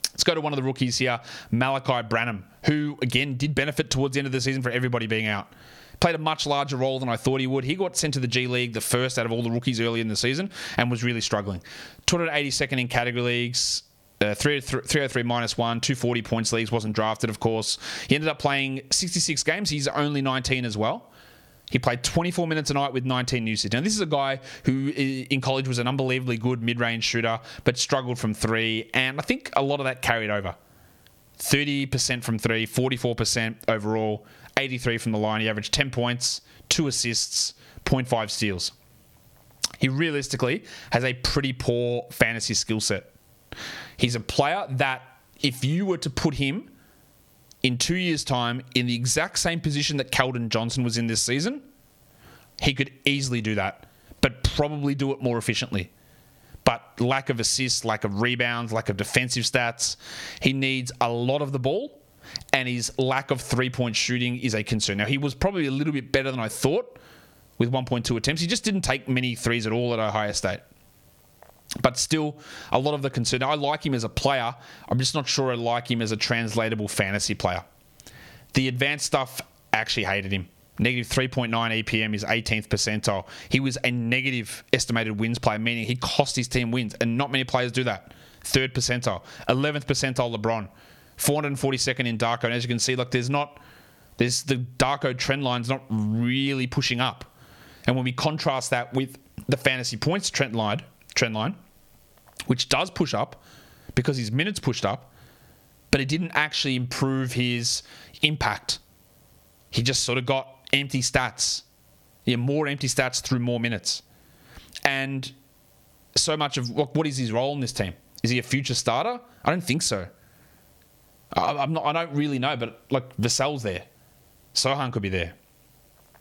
Let's go to one of the rookies here, Malachi Branham. Who again did benefit towards the end of the season for everybody being out? Played a much larger role than I thought he would. He got sent to the G League the first out of all the rookies early in the season and was really struggling. 282nd in category leagues, 303 minus one, 240 points leagues, wasn't drafted, of course. He ended up playing 66 games. He's only 19 as well. He played 24 minutes a night with 19 new seats. Now, this is a guy who in college was an unbelievably good mid range shooter, but struggled from three, and I think a lot of that carried over. 30% from 3, 44% overall, 83 from the line, he averaged 10 points, 2 assists, 0.5 steals. He realistically has a pretty poor fantasy skill set. He's a player that if you were to put him in 2 years time in the exact same position that Calden Johnson was in this season, he could easily do that, but probably do it more efficiently. But lack of assists, lack of rebounds, lack of defensive stats. He needs a lot of the ball, and his lack of three-point shooting is a concern. Now he was probably a little bit better than I thought with one point two attempts. He just didn't take many threes at all at Ohio State. But still, a lot of the concern. Now, I like him as a player. I'm just not sure I like him as a translatable fantasy player. The advanced stuff actually hated him. Negative three point nine EPM is 18th percentile. He was a negative estimated wins player, meaning he cost his team wins, and not many players do that. Third percentile, eleventh percentile, LeBron, 442nd in Darko, and as you can see, look, there's not, there's the Darko trend line is not really pushing up, and when we contrast that with the fantasy points trend line, trend line, which does push up, because his minutes pushed up, but it didn't actually improve his impact. He just sort of got empty stats. Yeah, more empty stats through more minutes, and so much of look, what is his role in this team. Is he a future starter? I don't think so. I'm not, i don't really know, but like Vassel's there. Sohan could be there.